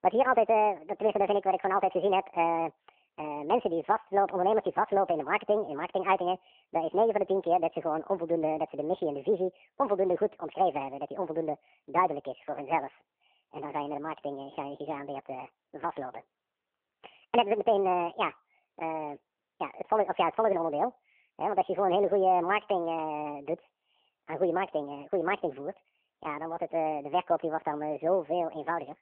Wat hier altijd, uh, dat, tenminste, dat vind ik, wat ik gewoon altijd gezien heb: uh, uh, mensen die vastlopen, ondernemers die vastlopen in de marketing, in de marketinguitingen, dat is 9 van de 10 keer dat ze gewoon onvoldoende, dat ze de missie en de visie onvoldoende goed omschreven hebben. Dat die onvoldoende duidelijk is voor hunzelf. En dan ga je met de marketing uh, ga je gegarandeerd uh, vastlopen. En dat is ook meteen, uh, ja. Uh, ja, het volgende, of ja, het volgende onderdeel. Ja, want als je gewoon hele goede marketing uh, doet, een goede, uh, goede marketing voert, ja, dan wordt het, uh, de verkoop die wordt dan, uh, zoveel eenvoudiger.